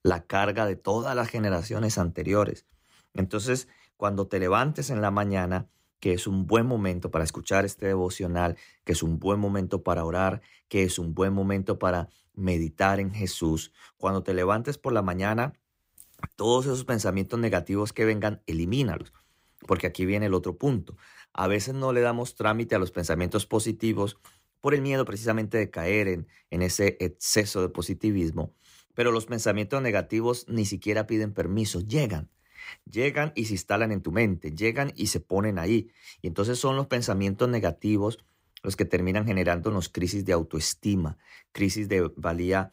la carga de todas las generaciones anteriores. Entonces, cuando te levantes en la mañana, que es un buen momento para escuchar este devocional, que es un buen momento para orar, que es un buen momento para meditar en Jesús, cuando te levantes por la mañana, todos esos pensamientos negativos que vengan, elimínalos. Porque aquí viene el otro punto. A veces no le damos trámite a los pensamientos positivos. Por el miedo precisamente de caer en, en ese exceso de positivismo. Pero los pensamientos negativos ni siquiera piden permiso, llegan. Llegan y se instalan en tu mente, llegan y se ponen ahí. Y entonces son los pensamientos negativos los que terminan generando unos crisis de autoestima, crisis de valía